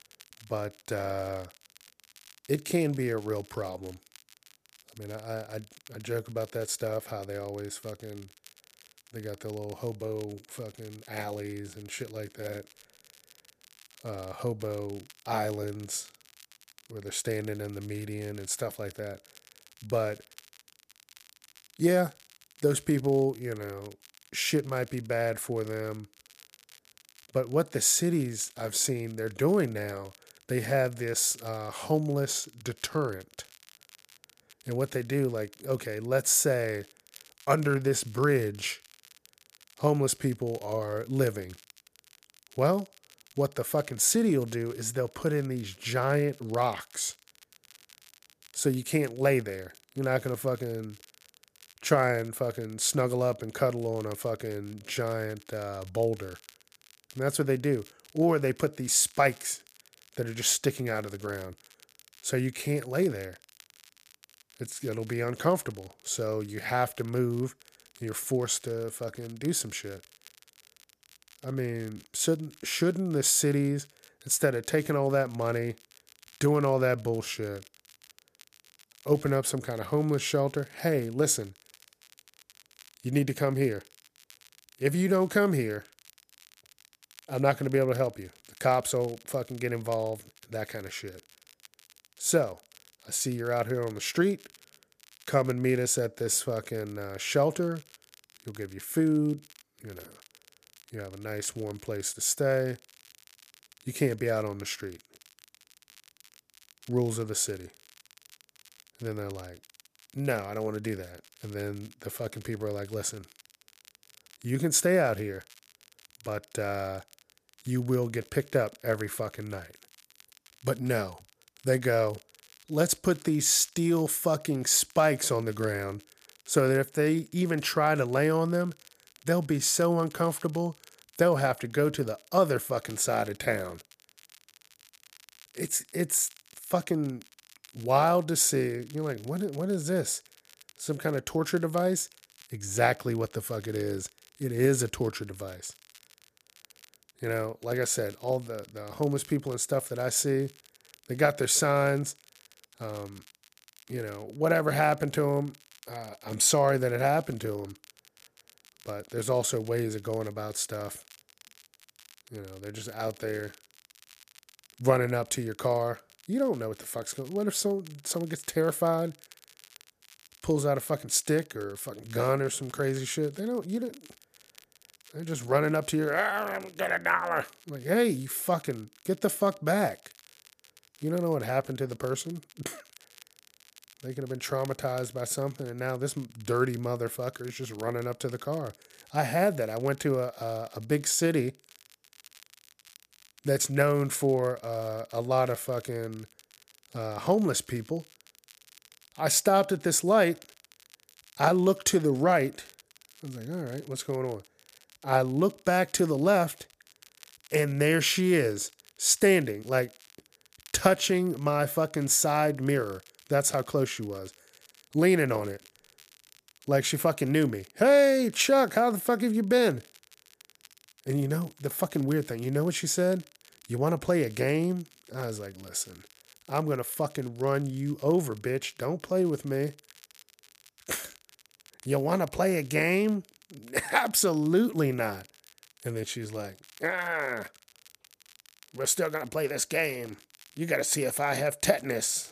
but uh it can be a real problem i mean I, I i joke about that stuff how they always fucking they got their little hobo fucking alleys and shit like that uh hobo islands where they're standing in the median and stuff like that but yeah those people you know shit might be bad for them but what the cities I've seen they're doing now they have this uh homeless deterrent and what they do like okay let's say under this bridge homeless people are living well what the fucking city will do is they'll put in these giant rocks, so you can't lay there. You're not gonna fucking try and fucking snuggle up and cuddle on a fucking giant uh, boulder, and that's what they do. Or they put these spikes that are just sticking out of the ground, so you can't lay there. It's it'll be uncomfortable, so you have to move. And you're forced to fucking do some shit. I mean, shouldn't shouldn't the cities, instead of taking all that money, doing all that bullshit, open up some kind of homeless shelter? Hey, listen, you need to come here. If you don't come here, I'm not gonna be able to help you. The cops will fucking get involved, that kind of shit. So, I see you're out here on the street, come and meet us at this fucking uh, shelter, you'll give you food, you know. You have a nice warm place to stay. You can't be out on the street. Rules of the city. And then they're like, no, I don't want to do that. And then the fucking people are like, listen, you can stay out here, but uh, you will get picked up every fucking night. But no, they go, let's put these steel fucking spikes on the ground so that if they even try to lay on them, they'll be so uncomfortable they'll have to go to the other fucking side of town it's it's fucking wild to see you're like what is, what is this some kind of torture device exactly what the fuck it is it is a torture device you know like i said all the, the homeless people and stuff that i see they got their signs um you know whatever happened to them uh, i'm sorry that it happened to them but there's also ways of going about stuff. You know, they're just out there running up to your car. You don't know what the fuck's going on. What if so, someone gets terrified, pulls out a fucking stick or a fucking gun or some crazy shit? They don't, you didn't, they're just running up to your, ah, get a dollar. Like, hey, you fucking, get the fuck back. You don't know what happened to the person. they could have been traumatized by something and now this dirty motherfucker is just running up to the car i had that i went to a, a, a big city that's known for uh, a lot of fucking uh, homeless people i stopped at this light i looked to the right i was like all right what's going on i look back to the left and there she is standing like touching my fucking side mirror that's how close she was leaning on it like she fucking knew me hey chuck how the fuck have you been and you know the fucking weird thing you know what she said you want to play a game i was like listen i'm going to fucking run you over bitch don't play with me you want to play a game absolutely not and then she's like ah, we're still going to play this game you gotta see if I have tetanus,